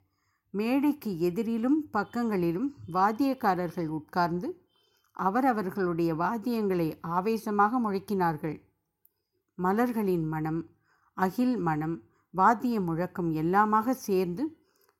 மேடைக்கு எதிரிலும் பக்கங்களிலும் வாத்தியக்காரர்கள் உட்கார்ந்து அவரவர்களுடைய வாத்தியங்களை ஆவேசமாக முழக்கினார்கள் மலர்களின் மனம் அகில் மனம் வாத்திய முழக்கம் எல்லாமாக சேர்ந்து